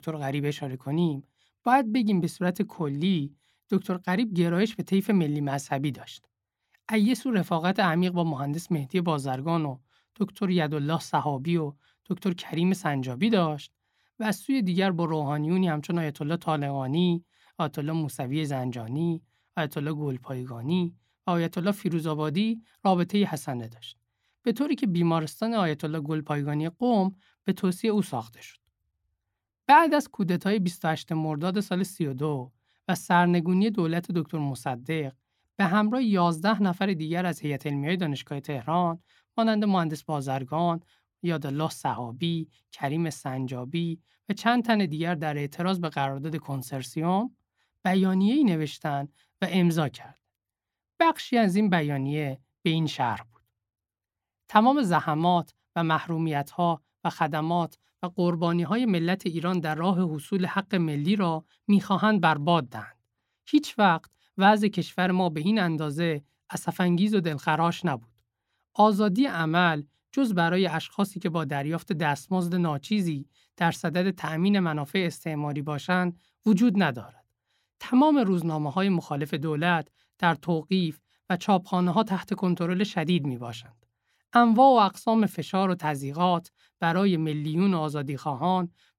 قریب اشاره کنیم باید بگیم به صورت کلی دکتر قریب گرایش به طیف ملی مذهبی داشت ایسو رفاقت عمیق با مهندس مهدی بازرگان و دکتر یدالله صحابی و دکتر کریم سنجابی داشت و از سوی دیگر با روحانیونی همچون آیت الله طالقانی، آیت الله موسوی زنجانی، آیت الله گلپایگانی و آیت الله فیروزآبادی رابطه حسنه داشت. به طوری که بیمارستان آیت الله گلپایگانی قوم به توصیه او ساخته شد. بعد از کودتای 28 مرداد سال 32 و سرنگونی دولت دکتر مصدق به همراه 11 نفر دیگر از هیئت علمی دانشگاه تهران، مانند مهندس بازرگان، یادالله صحابی، کریم سنجابی و چند تن دیگر در اعتراض به قرارداد کنسرسیوم بیانیه‌ای نوشتند و امضا کرد. بخشی از این بیانیه به این شهر بود. تمام زحمات و محرومیت و خدمات و قربانی ملت ایران در راه حصول حق ملی را میخواهند برباد دهند. هیچ وقت وضع کشور ما به این اندازه اصفنگیز و دلخراش نبود. آزادی عمل جز برای اشخاصی که با دریافت دستمزد ناچیزی در صدد تأمین منافع استعماری باشند وجود ندارد. تمام روزنامه های مخالف دولت در توقیف و چاپخانه ها تحت کنترل شدید می باشند. انواع و اقسام فشار و تزیغات برای میلیون آزادی